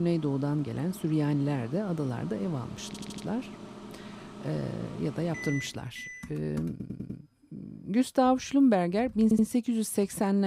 gelen Süryaniler de adalarda ev almışlar. Ee, ya da yaptırmışlar. Ee, Gustav Schlumberger